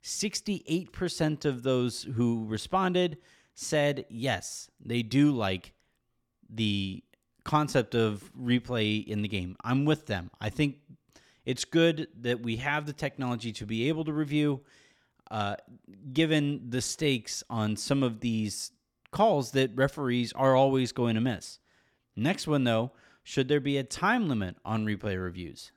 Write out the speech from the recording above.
Sixty-eight percent of those who responded said yes. They do like the concept of replay in the game i'm with them i think it's good that we have the technology to be able to review uh, given the stakes on some of these calls that referees are always going to miss next one though should there be a time limit on replay reviews